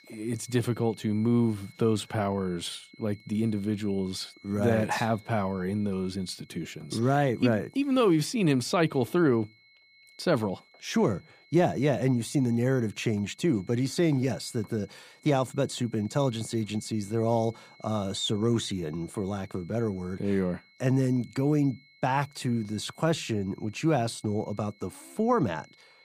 it's difficult to move those powers, like the individuals right. that have power in those institutions. Right, e- right. Even though we've seen him cycle through several. Sure. Yeah, yeah. And you've seen the narrative change too. But he's saying, yes, that the, the alphabet soup intelligence agencies, they're all uh, Sorosian, for lack of a better word. There you are. And then going back to this question, which you asked, Noel, about the format.